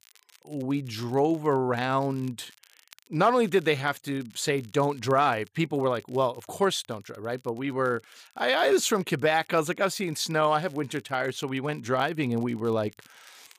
we drove around. Not only did they have to say don't drive, people were like, "Well, of course, don't drive, right?" But we were—I I was from Quebec. I was like, "I've seen snow. I have winter tires." So we went driving, and we were like.